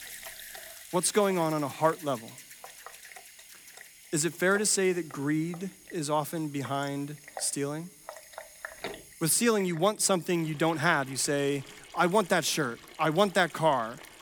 what's going on on a heart level? Is it fair to say that greed is often behind stealing? With stealing, you want something you don't have. You say, I want that shirt. I want that car.